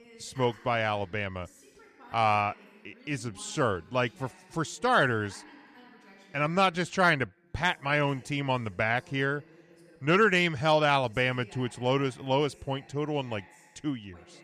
smoked by Alabama, uh, is absurd. Like for for starters, and I'm not just trying to. Pat my own team on the back here. Notre Dame held Alabama to its lowest lowest point total in like two years.